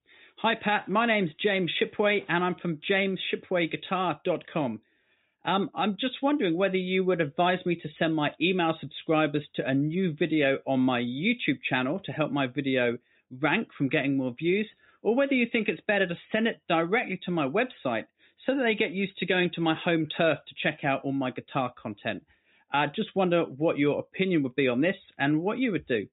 Hi Pat. My name's James Shipway and I'm from James um, I'm just wondering whether you would advise me to send my email subscribers to a new video on my YouTube channel to help my video rank from getting more views, or whether you think it's better to send it directly to my website so that they get used to going to my home turf to check out all my guitar content. I uh, just wonder what your opinion would be on this and what you would do.